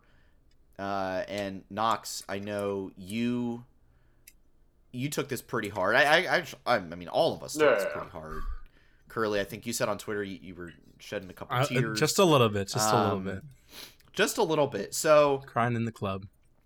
and Knox, I know you you took this pretty hard. I I, I, I mean, all of us yeah. took this pretty hard. Curly, I think you said on Twitter you, you were shedding a couple I, tears. Just a little bit. Just um, a little bit. Just a little bit. So crying in the club.